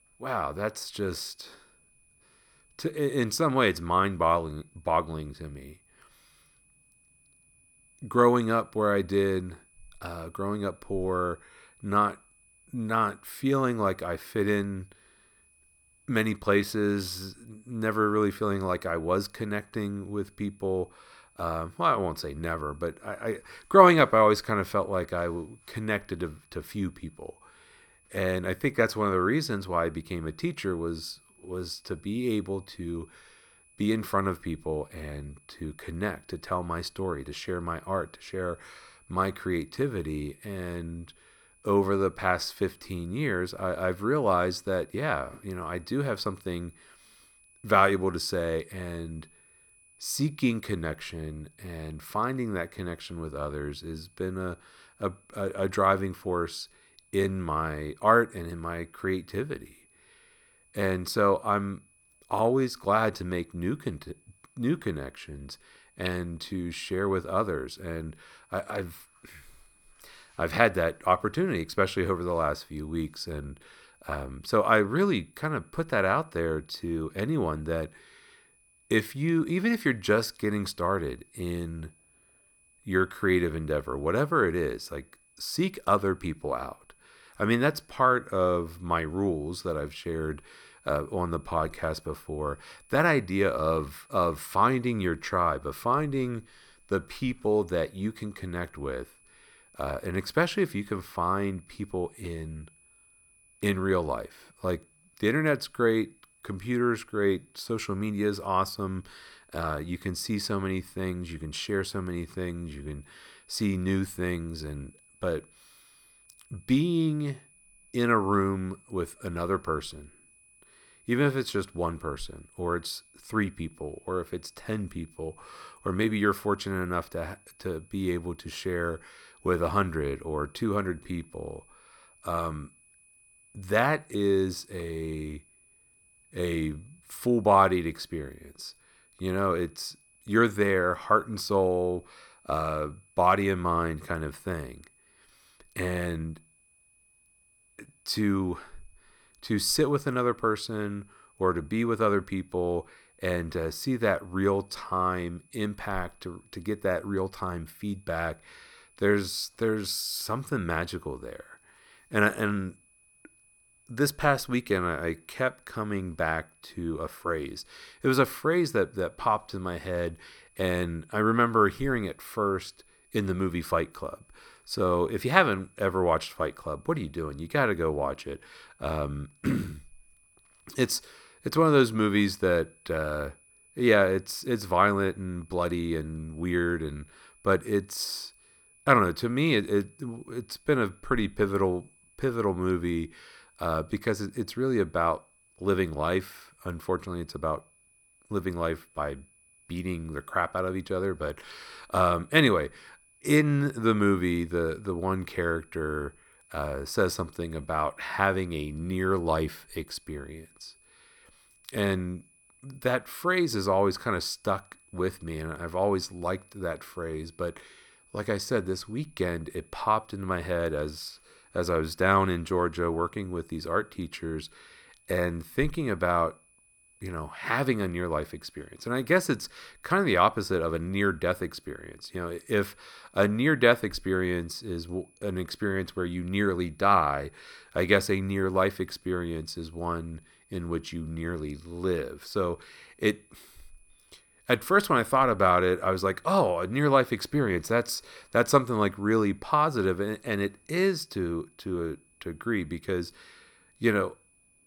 wow, that's just, in some way, it's mind boggling to me. Growing up where I did, uh, growing up poor, not. Not feeling like I fit in many places. Never really feeling like I was connecting with people. Uh, well, I won't say never, but I, I growing up, I always kind of felt like I connected to, to few people, and I think that's one of the reasons why I became a teacher was was to be able to be in front of people and to connect, to tell my story, to share my art, to share my creativity, and. Over the past 15 years, I, I've realized that yeah, you know, I do have something valuable to say, and seeking connection and finding that connection with others has been a a, a driving force in my art and in my creativity. And so, I'm always glad to make new con- new connections and to share with others. And I, I've i've had that opportunity especially over the last few weeks and um, so i really kind of put that out there to anyone that if you even if you're just getting started in your creative endeavor whatever it is like seek other people out i mean that's part of my rules that i've shared uh, on the podcast before that idea of of finding your tribe of finding the people that you can connect with uh, and especially if you can find people in in real life, like the internet's great, computers great, social media is awesome. Uh, you can see so many things, you can share so many things, you can see new things. And but being in a room with another person, even if it's just one person, or it's three people, or if it's ten people, or maybe you're fortunate enough to to be able to share with 100 or 200 people um, that is a, a full-bodied experience you know it's you're there heart and soul uh, body and mind kind of thing and to to sit with another person or to be with other people and to see that real-time impact to, to get that real-time feedback there's there's something magical there and I, and this past weekend I kept coming back to a phrase it was a phrase that, that popped in my head and I remember hearing it first in the movie Fight Club so if you haven't ever watched Fight Club what are you doing you gotta go watch it um, it's it's one of those movies that uh, yeah it's it's violent and bloody and weird and but it's I don't know. To me, it, it, it's been a pretty pivotal pivotal movie uh, because it, it's really about living life. Unfortunately, it's about living life by beating the crap out of each other. But um, anyway, in the movie, the, the one character uh, says something about having a near life experience. And that phrase has always kind of stuck with me. And I've always liked that phrase. But like I said this weekend it popped into my head as as I was down in Georgia working with these art teachers and thinking about you know having a near life experience and I guess it's kind of the opposite of a near death experience you know if a near death experience is an experience where you nearly die I guess a near life experience is one in which you nearly live so it at first when I thought about it, I was like, Oh, a near life experience, that's that's something like really positive and, and it is to to, to a degree because you know,